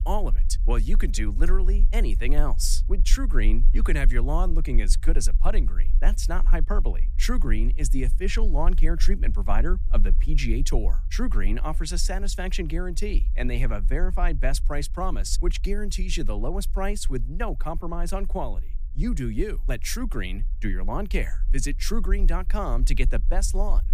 all of it, while well, you can do literally anything else. With True Green, you can have your lawn looking as good as a putting green. That's not hyperbole. True green is the official lawn care treatment provider of the PGA Tour. True green offers a satisfaction guarantee, and they have a verified best price promise, which guarantees you the lowest price with no compromise on quality. You do you. Let TrueGreen do your lawn care. Visit truegreen.com to get the best lawn